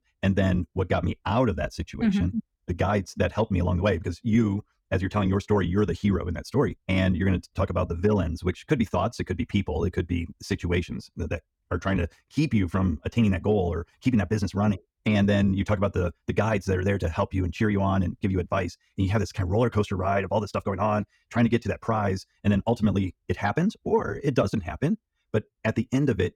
and then what got me out of that situation, mm-hmm. the guides that helped me along the way. Because you, as you're telling your story, you're the hero in that story, and you're going to talk about the villains, which could be thoughts, it could be people, it could be situations that, that are trying to keep you from attaining that goal or keeping that business running. And then you talk about the the guides that are there to help you and cheer you on and give you advice and you have this kind of roller coaster ride of all this stuff going on trying to get to that prize and then ultimately it happens or it doesn't happen but at the end of it